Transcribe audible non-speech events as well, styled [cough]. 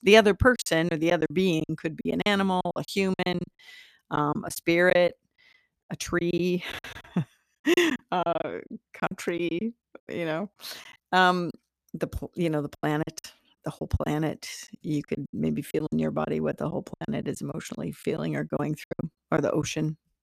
The other person or the other being could be an animal, a human, um, a spirit, a tree, [laughs] a country. You know, um. The, you know, the planet, the whole planet, you could maybe feel in your body what the whole planet is emotionally feeling or going through, or the ocean.